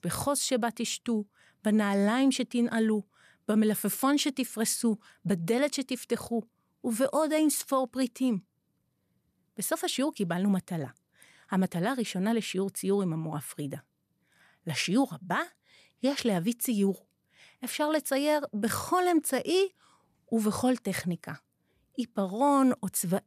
בחוס שבה תשתו, בנעליים שתנעלו, במלפפון שתפרסו, בדלת שתפתחו, ובעוד אין ספור פריטים. בסוף השיעור קיבלנו מטלה. המטלה הראשונה לשיעור ציור עם המוער פרידה. לשיעור הבא יש להביא ציור. אפשר לצייר בכל אמצעי ובכל טכניקה, עיפרון או